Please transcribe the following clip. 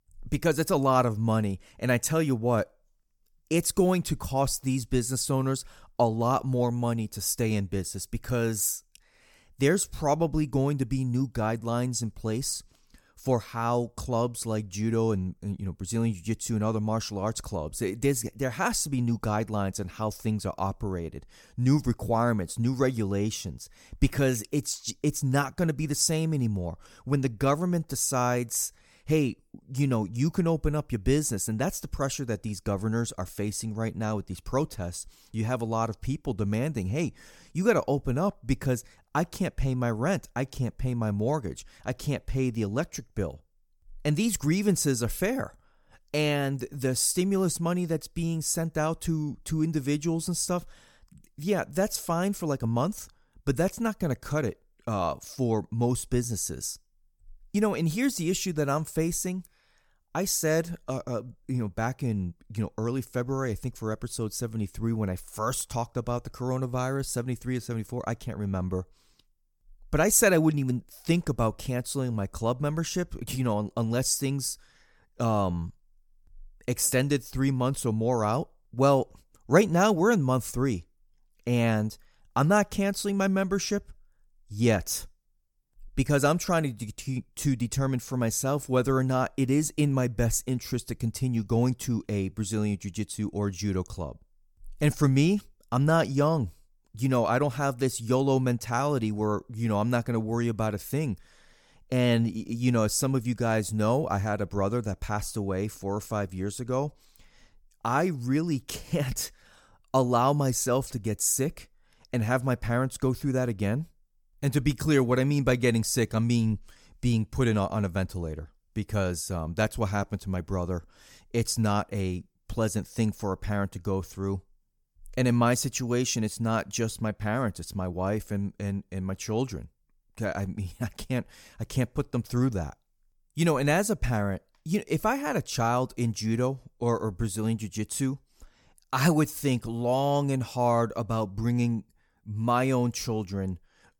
Because it's a lot of money. And I tell you what, it's going to cost these business owners a lot more money to stay in business because there's probably going to be new guidelines in place for how clubs like judo and, and you know brazilian jiu-jitsu and other martial arts clubs there there has to be new guidelines on how things are operated new requirements new regulations because it's it's not going to be the same anymore when the government decides hey you know you can open up your business and that's the pressure that these governors are facing right now with these protests you have a lot of people demanding hey you got to open up because I can't pay my rent, I can't pay my mortgage, I can't pay the electric bill. And these grievances are fair. And the stimulus money that's being sent out to to individuals and stuff, yeah, that's fine for like a month, but that's not going to cut it uh, for most businesses. You know, and here's the issue that I'm facing. I said uh, uh, you know back in, you know, early February, I think for episode 73 when I first talked about the coronavirus, 73 or 74, I can't remember. But I said I wouldn't even think about canceling my club membership, you know, unless things um, extended three months or more out. Well, right now we're in month three, and I'm not canceling my membership yet because I'm trying to de- to determine for myself whether or not it is in my best interest to continue going to a Brazilian Jiu Jitsu or Judo club. And for me, I'm not young. You know, I don't have this YOLO mentality where, you know, I'm not going to worry about a thing. And, you know, as some of you guys know, I had a brother that passed away four or five years ago. I really can't allow myself to get sick and have my parents go through that again. And to be clear, what I mean by getting sick, I mean being put in a, on a ventilator because um, that's what happened to my brother. It's not a pleasant thing for a parent to go through. And in my situation, it's not just my parents; it's my wife and and and my children. I mean, I can't I can't put them through that, you know. And as a parent, you know, if I had a child in judo or or Brazilian jiu jitsu, I would think long and hard about bringing my own children